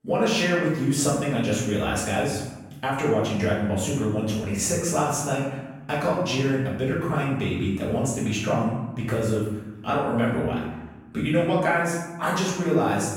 Want to share with you something I just realized, guys. After watching Dragon Ball Super 126 last night, I called Jiren a bitter crying baby that wants to be strong because of I don't remember why. But you know what, guys? I just realized